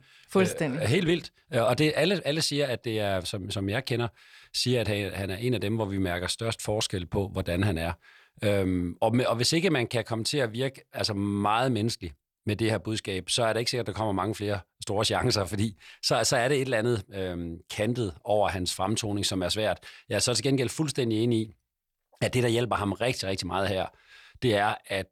Øh, helt vildt. Og det alle, alle siger, at det er som, som jeg kender, siger at hey, han er en af dem, hvor vi mærker størst forskel på, hvordan han er. Øhm, og, med, og hvis ikke man kan komme til at virke altså meget menneskelig, med det her budskab, så er det ikke sikkert, at der kommer mange flere store chancer, fordi så, så er det et eller andet øh, kantet over hans fremtoning, som er svært. Jeg er så til gengæld fuldstændig enig i, at det, der hjælper ham rigtig, rigtig meget her, det er,